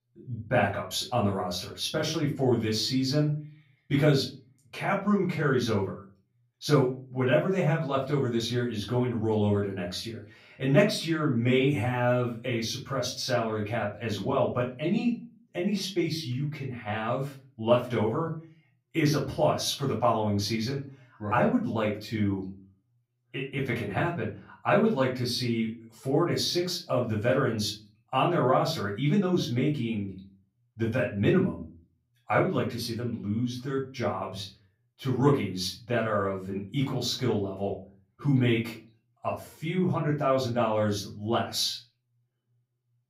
backups on the roster, especially for this season, because cap room carries over. So whatever they have left over this year is going to roll over to next year. And next year may have a suppressed salary cap as well, but any any space you can have left over is a plus for the following season. Right. I would like to if it can happen, I would like to see 4 to 6 of the veterans on their roster even those making the vet minimum. I would like to see them lose their jobs. To rookies that are of an equal skill level, who make a few hundred thousand dollars less,